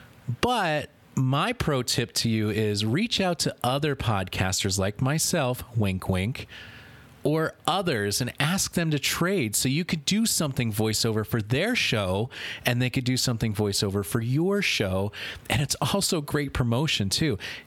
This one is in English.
But my pro tip to you is reach out to other podcasters like myself, wink, wink. Or others and ask them to trade so you could do something voiceover for their show and they could do something voiceover for your show. And it's also great promotion too.